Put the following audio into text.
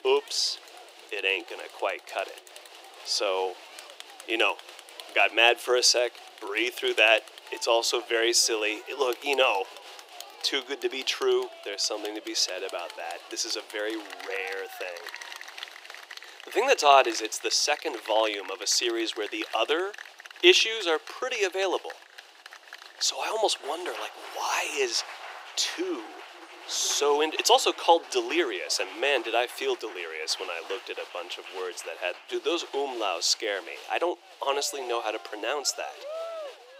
oops. It ain't gonna quite cut it. So, you know, got mad for a sec, breathe through that. It's also very silly. It, look, you know, too good to be true. There's something to be said about that. This is a very rare thing. The thing that's odd is it's the second volume of a series where the other issues are pretty available. So I almost wonder, like, why is two so in, it's also called delirious and man did i feel delirious when i looked at a bunch of words that had do those umlauts scare me i don't honestly know how to pronounce that